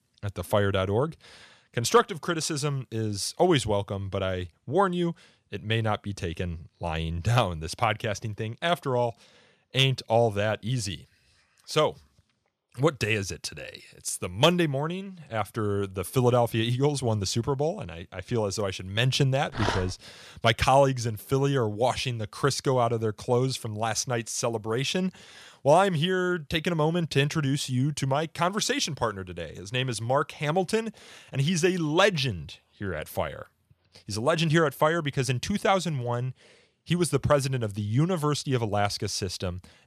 at the fire.org. Constructive criticism is always welcome, but I warn you, it may not be taken lying down. This podcasting thing, after all, ain't all that easy. So, What day is it today? It's the Monday morning after the Philadelphia Eagles won the Super Bowl. And I I feel as though I should mention that because my colleagues in Philly are washing the Crisco out of their clothes from last night's celebration. Well, I'm here taking a moment to introduce you to my conversation partner today. His name is Mark Hamilton, and he's a legend here at Fire. He's a legend here at Fire because in 2001, he was the president of the University of Alaska system.